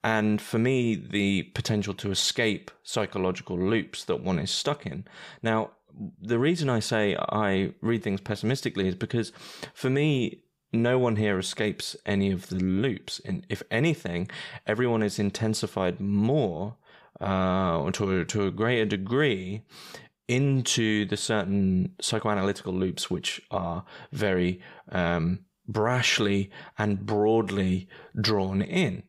and for me, the potential to escape psychological loops that one is stuck in. Now, the reason I say I read things pessimistically is because for me no one here escapes any of the loops. And if anything, everyone is intensified more uh, or to a, to a greater degree into the certain psychoanalytical loops which are very um, brashly and broadly drawn in.